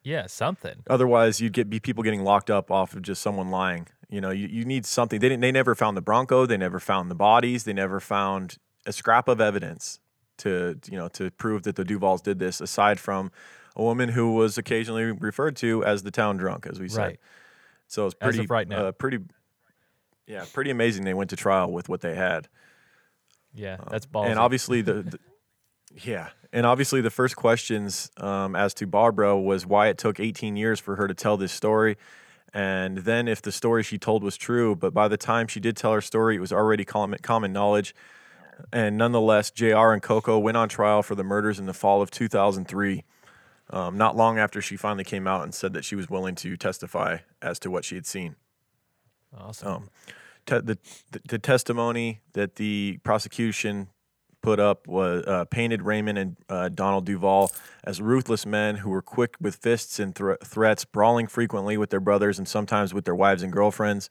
yeah something otherwise you'd be get people getting locked up off of just someone lying you know you, you need something they, didn't, they never found the bronco they never found the bodies they never found a scrap of evidence to you know, to prove that the Duvals did this, aside from a woman who was occasionally referred to as the town drunk, as we said, right. so it's pretty, right uh, pretty, yeah, pretty amazing they went to trial with what they had. Yeah, um, that's balls. And obviously the, the yeah, and obviously the first questions um, as to Barbara was why it took 18 years for her to tell this story, and then if the story she told was true. But by the time she did tell her story, it was already common, common knowledge. And nonetheless, JR and Coco went on trial for the murders in the fall of 2003, um, not long after she finally came out and said that she was willing to testify as to what she had seen. Awesome. Um, t- the, the testimony that the prosecution put up was, uh, painted Raymond and uh, Donald Duvall as ruthless men who were quick with fists and th- threats, brawling frequently with their brothers and sometimes with their wives and girlfriends.